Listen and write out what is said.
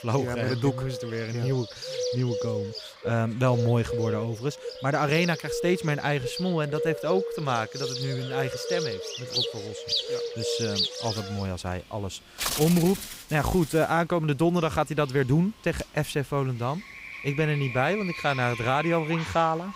Ja, de en de doek moest er weer een ja. nieuwe, nieuwe komen. Um, wel mooi geworden overigens. Maar de Arena krijgt steeds meer een eigen smol. En dat heeft ook te maken dat het nu een eigen stem heeft met ja. Rob van Rossen. Ja. Dus um, altijd mooi als hij alles omroept. Nou ja, goed. Uh, aankomende donderdag gaat hij dat weer doen tegen FC Volendam. Ik ben er niet bij, want ik ga naar het radio-ring